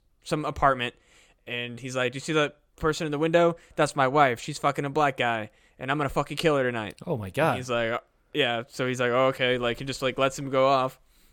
some apartment and he's like you see that person in the window that's my wife she's fucking a black guy and i'm gonna fucking kill her tonight oh my god and he's like oh, yeah so he's like oh, okay like he just like lets him go off